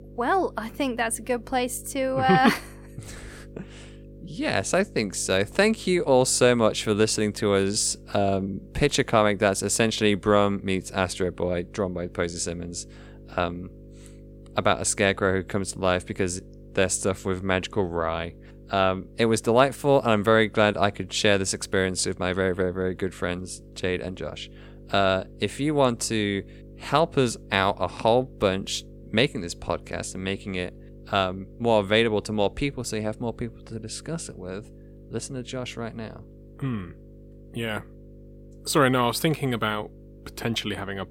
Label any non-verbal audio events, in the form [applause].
Well, I think that's a good place to. uh [laughs] [laughs] yes i think so thank you all so much for listening to us um picture comic that's essentially brum meets astro boy drawn by Posey simmons um, about a scarecrow who comes to life because they're stuffed with magical rye um, it was delightful and i'm very glad i could share this experience with my very very very good friends jade and josh uh, if you want to help us out a whole bunch making this podcast and making it um, more available to more people so you have more people to discuss it with listen to josh right now hmm yeah sorry no i was thinking about potentially having a